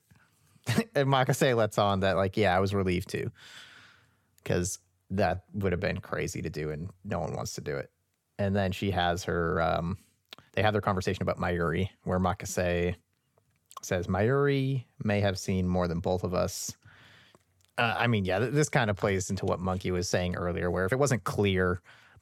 and Makase lets on that, like, yeah, I was relieved too because that would have been crazy to do, and no one wants to do it. And then she has her. um they have their conversation about Mayuri, where Makise says Mayuri may have seen more than both of us. Uh, I mean, yeah, th- this kind of plays into what Monkey was saying earlier, where if it wasn't clear